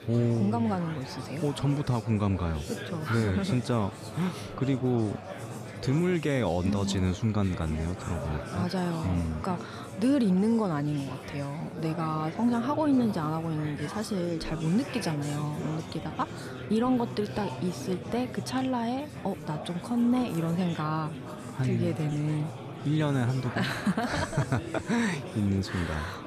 거 있으세요? 오, 전부 다 공감가요. 그렇죠. 네, 진짜 그리고 드물게 얹어지는 음. 순간 같네요. 들어보니까 맞아요. 음. 그러니까 늘 있는 건 아닌 것 같아요. 내가 성장하고 있는지 안 하고 있는지 사실 잘못 느끼잖아요. 못 느끼다가 이런 것들이 딱 있을 때그 찰나에 어나좀 컸네 이런 생각 하이. 들게 되는. 1년에 한두 번 있는 순간.